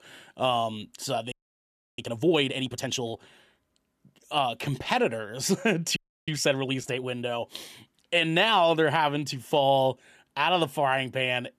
um, so that they can avoid any potential uh, competitors to said release date window and now they're having to fall out of the frying pan